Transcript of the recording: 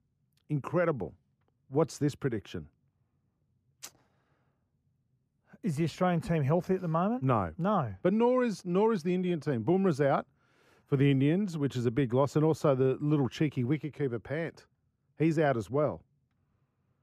Incredible. What's this prediction? Is the Australian team healthy at the moment? No. No. But nor is, nor is the Indian team. Boomer is out for the Indians, which is a big loss, and also the little cheeky wicket-keeper, Pant. He's out as well.